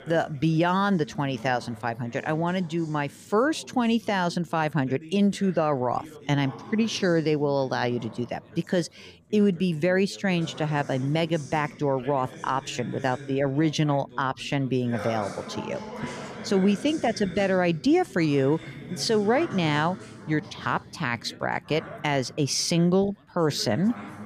the beyond the 20,500. I want to do my first 20,500 into the Roth, and I'm pretty sure they will allow you to do that because it would be very strange to have a mega backdoor Roth option without the original option being available to you. So, we think that's a better idea for you. So, right now, your top tax bracket as a single person